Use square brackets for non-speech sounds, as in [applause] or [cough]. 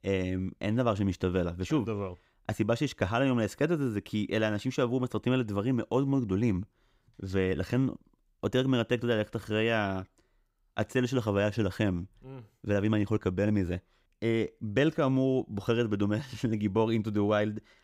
אין דבר שמשתווה לה. ושוב, דבר. הסיבה שיש קהל היום להסכת את זה זה כי אלה אנשים שעברו מסרטים אלה דברים מאוד מאוד גדולים. ולכן, יותר מרתק ללכת אחרי הצל של החוויה שלכם, ולהבין מה אני יכול לקבל מזה. בל uh, כאמור בוחרת בדומה [laughs] לגיבור אינטו דה וויילד